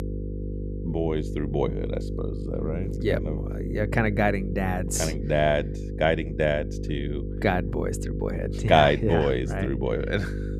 Boys through boyhood, I suppose. Is that right? It's yeah. Kind of, yeah. Kind of guiding dads. Kind of dads. Guiding dads to guide boys through boyhood. Yeah, guide yeah, boys right. through boyhood.